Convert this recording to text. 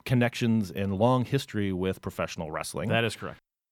connections and long history with professional wrestling. That is correct.